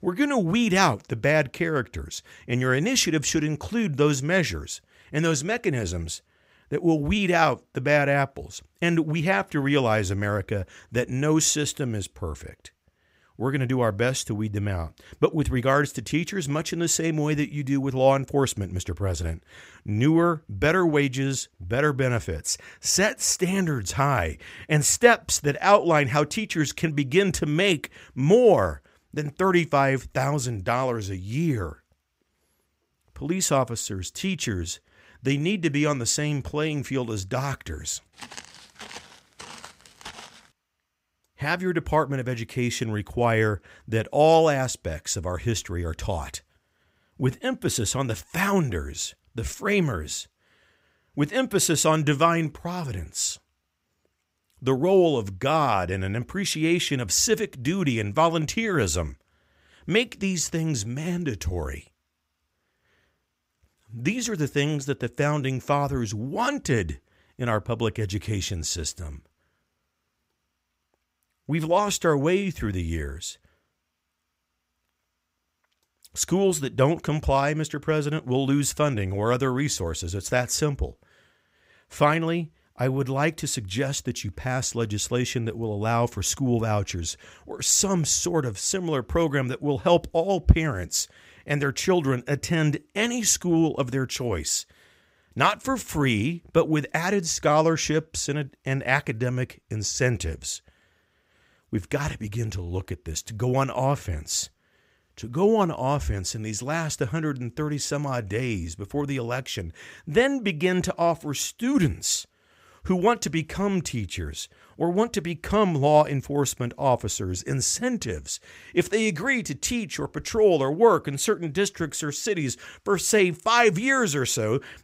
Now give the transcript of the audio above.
we're going to weed out the bad characters and your initiative should include those measures and those mechanisms that will weed out the bad apples. And we have to realize, America, that no system is perfect. We're going to do our best to weed them out. But with regards to teachers, much in the same way that you do with law enforcement, Mr. President, newer, better wages, better benefits, set standards high, and steps that outline how teachers can begin to make more than $35,000 a year. Police officers, teachers, they need to be on the same playing field as doctors. Have your Department of Education require that all aspects of our history are taught, with emphasis on the founders, the framers, with emphasis on divine providence, the role of God, and an appreciation of civic duty and volunteerism. Make these things mandatory. These are the things that the founding fathers wanted in our public education system. We've lost our way through the years. Schools that don't comply, Mr. President, will lose funding or other resources. It's that simple. Finally, I would like to suggest that you pass legislation that will allow for school vouchers or some sort of similar program that will help all parents. And their children attend any school of their choice, not for free, but with added scholarships and academic incentives. We've got to begin to look at this, to go on offense, to go on offense in these last 130 some odd days before the election, then begin to offer students. Who want to become teachers or want to become law enforcement officers, incentives. If they agree to teach or patrol or work in certain districts or cities for, say, five years or so,